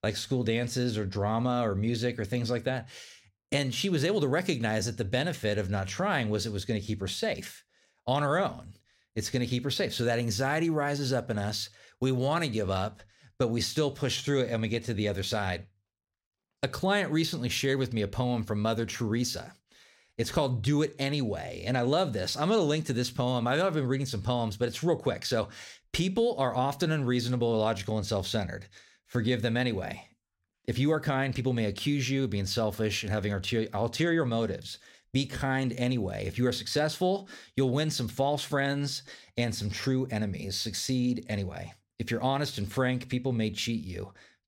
like school dances or drama or music or things like that. And she was able to recognize that the benefit of not trying was it was going to keep her safe on her own. It's going to keep her safe. So that anxiety rises up in us. We want to give up, but we still push through it and we get to the other side. A client recently shared with me a poem from Mother Teresa. It's called Do It Anyway. And I love this. I'm gonna to link to this poem. I know I've been reading some poems, but it's real quick. So, people are often unreasonable, illogical, and self centered. Forgive them anyway. If you are kind, people may accuse you of being selfish and having ulterior motives. Be kind anyway. If you are successful, you'll win some false friends and some true enemies. Succeed anyway. If you're honest and frank, people may cheat you.